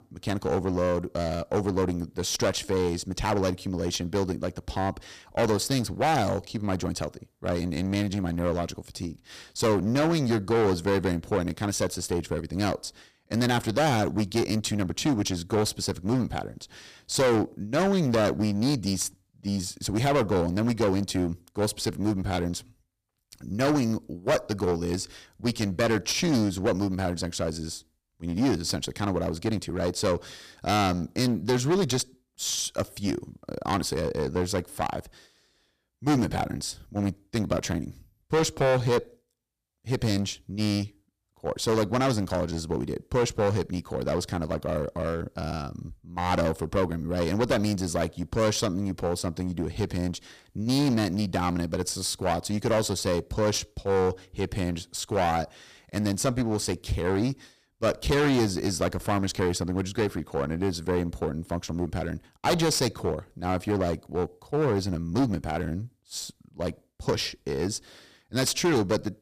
mechanical overload, uh, overloading the stretch phase, metabolite accumulation, building like the pump, all those things while keeping my joints healthy, right? And, and managing my neurological fatigue. So, knowing your goal is very, very important. It kind of sets the stage for everything else. And then, after that, we get into number two, which is goal specific movement patterns. So, knowing that we need these these so we have our goal and then we go into goal specific movement patterns knowing what the goal is we can better choose what movement patterns exercises we need to use essentially kind of what i was getting to right so um, and there's really just a few honestly there's like five movement patterns when we think about training push pull hip hip hinge knee core. So like when I was in college, this is what we did. Push, pull, hip, knee, core. That was kind of like our, our um, motto for programming, right? And what that means is like you push something, you pull something, you do a hip hinge. Knee meant knee dominant, but it's a squat. So you could also say push, pull, hip hinge, squat. And then some people will say carry, but carry is, is like a farmer's carry something, which is great for your core. And it is a very important functional movement pattern. I just say core. Now, if you're like, well, core isn't a movement pattern like push is, and that's true, but the,